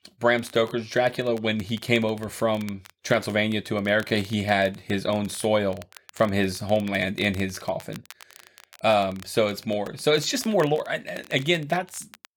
Bram Stoker's Dracula, when he came over from Transylvania to America, he had his own soil from his homeland in his coffin. Um, so it's more. So it's just more lore. I, I, again, that's